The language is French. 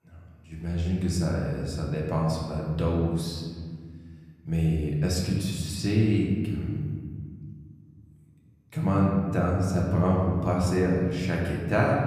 non, j'imagine que ça, ça dépend sur la dose. Mais est-ce que tu sais que, um, comment de temps ça prend pour passer à chaque